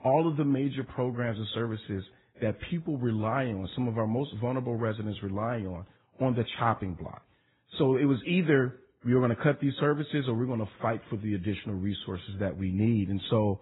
all of the major programs and services that people rely on, some of our most vulnerable residents rely on, on the chopping block. So it was either we were gonna cut these services or we were gonna fight for the additional resources that we need. And so